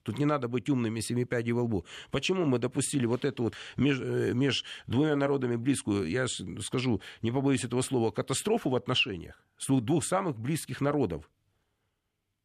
Тут не надо быть умными семи пядей во лбу. Почему мы допустили вот эту вот между меж двумя народами близкую, я скажу, не побоюсь этого слова, катастрофу в отношениях? двух самых близких народов.